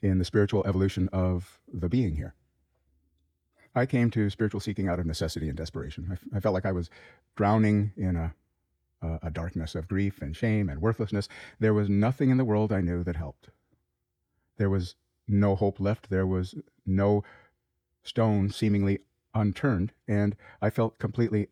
in the spiritual evolution of the being here. I came to spiritual seeking out of necessity and desperation. I, f- I felt like I was drowning in a, a, a darkness of grief and shame and worthlessness. There was nothing in the world I knew that helped. There was no hope left. There was no stone seemingly unturned. And I felt completely